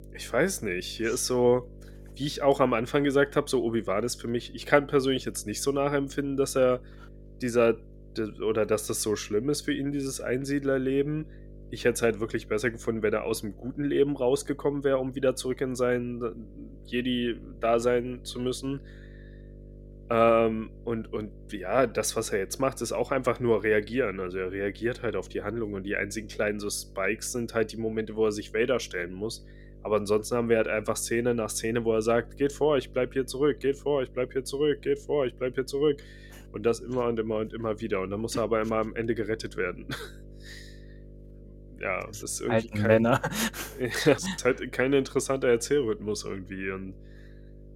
ich weiß nicht. Hier ist so, wie ich auch am Anfang gesagt habe: so Obi-War das für mich. Ich kann persönlich jetzt nicht so nachempfinden, dass er dieser oder dass das so schlimm ist für ihn, dieses Einsiedlerleben. Ich hätte es halt wirklich besser gefunden, wenn er aus dem guten Leben rausgekommen wäre, um wieder zurück in sein Jedi-Dasein zu müssen. Und, und ja, das, was er jetzt macht, ist auch einfach nur reagieren. Also, er reagiert halt auf die Handlungen und die einzigen kleinen so Spikes sind halt die Momente, wo er sich Vader stellen muss. Aber ansonsten haben wir halt einfach Szene nach Szene, wo er sagt: Geht vor, ich bleib hier zurück, geht vor, ich bleib hier zurück, geht vor, ich bleib hier zurück. Und das immer und immer und immer wieder. Und dann muss er aber immer am Ende gerettet werden. Ja, das ist irgendwie kein, also, das ist halt kein interessanter Erzählrhythmus irgendwie und